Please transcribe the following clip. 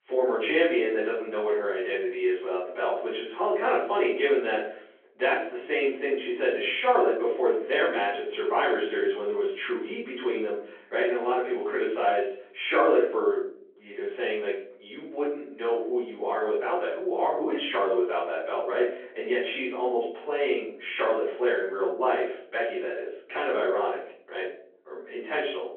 former champion that doesn't know what her identity is without the belt, which is kind of funny given that that's the same thing she said to Charlotte before their match at Survivor Series when there was true heat between them, right? And a lot of people criticized Charlotte for. You know, saying like you wouldn't know who you are without that. Who are who is Charlotte without that belt, right? And yet she's almost playing Charlotte Flair in real life. Becky, that is kind of ironic, right? Or intentional